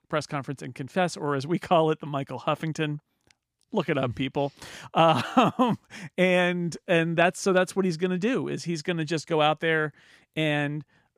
press conference and confess, or as we call it, the Michael Huffington, look at up, people, um, and and that's so that's what he's going to do is he's going to just go out there and